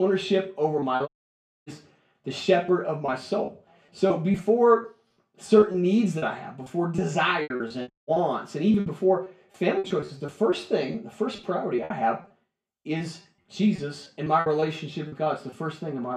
over my life, is the shepherd of my soul. So, before certain needs that I have, before desires and wants, and even before Family choices. The first thing, the first priority I have is Jesus and my relationship with God. It's the first thing in my